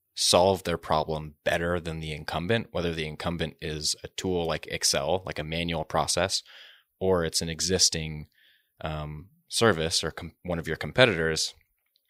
solve their problem better than the incumbent, whether the incumbent is a tool like Excel, like a manual process, or it's an existing, um, Service or com- one of your competitors,